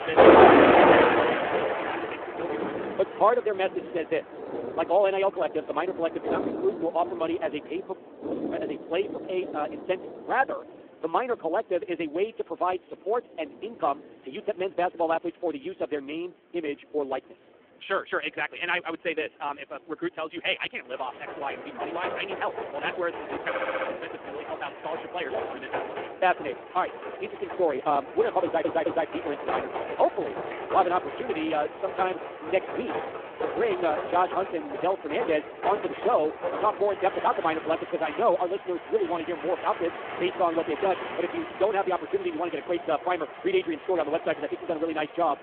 that that is willing to work with you on nil deals and that's what makes this so interesting but part of their message says this like all NIL collectives, the Minor Collective cannot recruit nor offer money as a, pay for, as a play for pay uh, incentive. Rather, the Minor Collective is a way to provide support and income to UTEP men's basketball athletes for the use of their name, image, or likeness. Sure, sure, exactly. And I, I would say this um, if a recruit tells you, hey, I can't live off X, Y, and Z money wise, I need help. Well, that's where th- these kind of incentives can really help out scholarship players yep. on the men's basketball team. Fascinating. All right. Interesting story. Um, we're going to probably dive deeper into the minor collective. Hopefully, we'll have an opportunity uh, sometime next week to bring uh, Josh Hunt and Miguel Fernandez onto the show. To talk more in depth about the minor collective because I know our listeners really want to hear more about this based on what they've done. But if you don't have the opportunity and you want to get a great uh, primer, read Adrian's story on the website because I think you've done a really nice job